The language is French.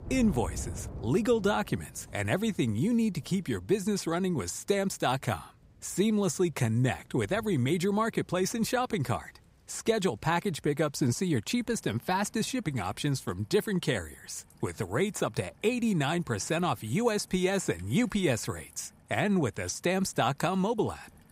invoices, legal documents, and everything you need to keep your business running with stamps.com seamlessly connect with every major marketplace and shopping cart. Schedule package pickups and see your cheapest and fastest shipping options from different carriers, with rates up to 89% off USPS and UPS rates. And with the Stamps.com mobile app,